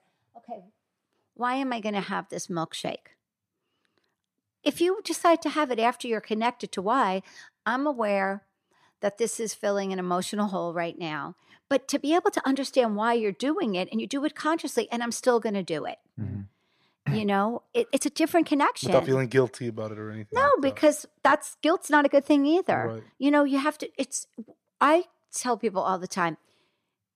okay why am i going to have this milkshake if you decide to have it after you're connected to why i'm aware that this is filling an emotional hole right now but to be able to understand why you're doing it and you do it consciously and i'm still going to do it mm-hmm. You know, it, it's a different connection without feeling guilty about it or anything. No, without. because that's guilt's not a good thing either. Right. You know, you have to. It's. I tell people all the time,